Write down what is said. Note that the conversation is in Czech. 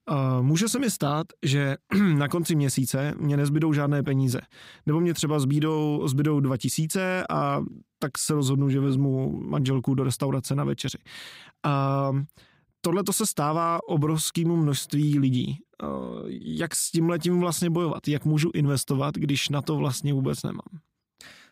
Může se mi stát, že na konci měsíce mě nezbydou žádné peníze. Nebo mě třeba zbydou, dva 2000 a tak se rozhodnu, že vezmu manželku do restaurace na večeři. A Tohle to se stává obrovským množství lidí. Jak s tím letím vlastně bojovat? Jak můžu investovat, když na to vlastně vůbec nemám?